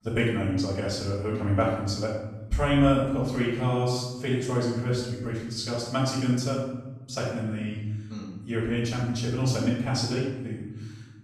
the big names I guess who are, who are coming back into it Primer have got three cars. Felix Rosenqvist we briefly discussed. Maxi Gunter second in the mm. European Championship, and also Nick Cassidy, who